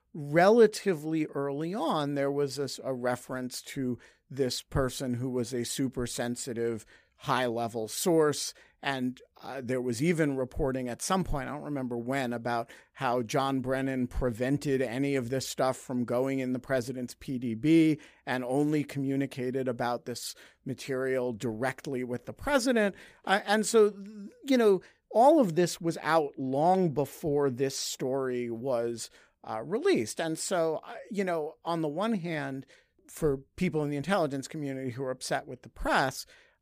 relatively early on there was a, a reference to this person who was a super sensitive high level source and uh, there was even reporting at some point, I don't remember when, about how John Brennan prevented any of this stuff from going in the president's PDB and only communicated about this material directly with the president. Uh, and so, you know, all of this was out long before this story was uh, released. And so, uh, you know, on the one hand, for people in the intelligence community who are upset with the press,